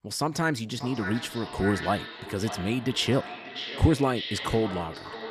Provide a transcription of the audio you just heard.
Well, sometimes you just need to reach for a Coors Light because it's made to chill. Coors Light is cold lagered,